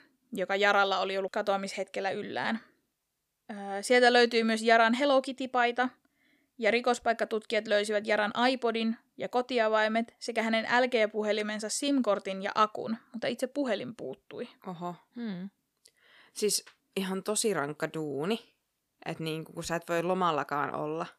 joka jaralla oli ollut katoamishetkellä yllään. Sieltä löytyi myös Jaran helokitipaita ja rikospaikkatutkijat löysivät Jaran iPodin ja kotiavaimet sekä hänen älkeä SIM-kortin ja akun, mutta itse puhelin puuttui. Oho. Hmm. Siis ihan tosi rankka duuni, niin kun, kun sä et voi lomallakaan olla